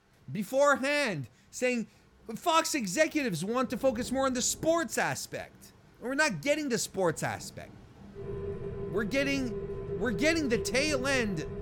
beforehand saying Fox executives want to focus more on the sports aspect. We're not getting the sports aspect. We're getting we're getting the tail end